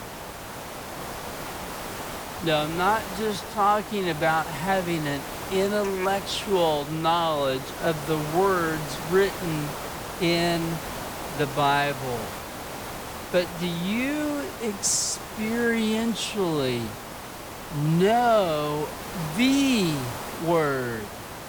Now, I'm not just talking about having an intellectual knowledge of the words written in the Bible, but do you experientially know the Word